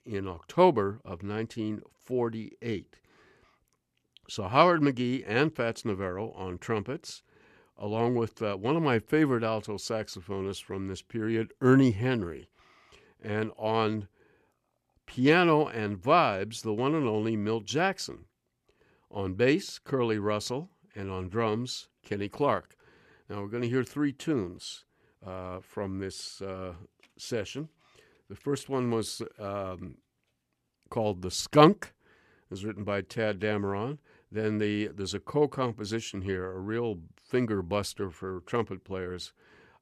in October of 1948. So, Howard McGee and Fats Navarro on trumpets, along with uh, one of my favorite alto saxophonists from this period, Ernie Henry. And on piano and vibes, the one and only Milt Jackson. On bass, Curly Russell. And on drums, Kenny Clark. Now, we're going to hear three tunes uh, from this uh, session. The first one was um, called The Skunk, it was written by Tad Dameron. Then the, there's a co composition here, a real finger buster for trumpet players